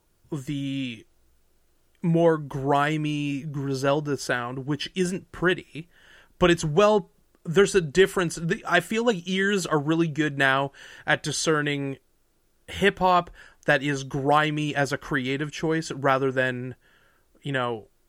the more grimy Griselda sound, which isn't pretty but it's well there's a difference the, i feel like ears are really good now at discerning hip-hop that is grimy as a creative choice rather than you know